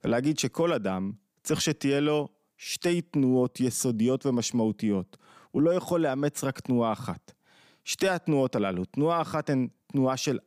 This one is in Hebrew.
ולהגיד שכל אדם צריך שתהיה לו שתי תנועות יסודיות ומשמעותיות. הוא לא יכול לאמץ רק תנועה אחת. שתי התנועות הללו, תנועה אחת הן תנועה של